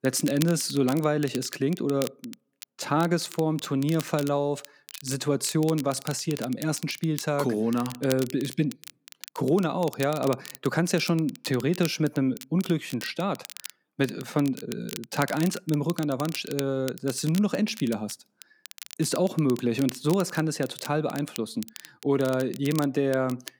letzten Endes, so langweilig es klingt, oder Tagesform, Turnierverlauf, Situation, was passiert am ersten Spieltag? Corona. Äh, ich bin Corona auch, ja, aber du kannst ja schon theoretisch mit einem unglücklichen Start mit von äh, Tag 1 mit dem Rücken an der Wand, äh, dass du nur noch Endspiele hast, ist auch möglich. Und sowas kann das ja total beeinflussen. Oder jemand, der,